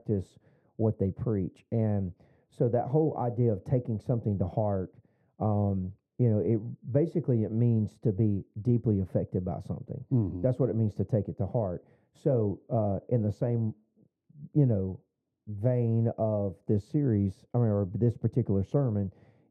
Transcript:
what they preach and so that whole idea of taking something to heart um, you know it basically it means to be deeply affected by something mm-hmm. that's what it means to take it to heart so uh in the same you know vein of this series, I mean or this particular sermon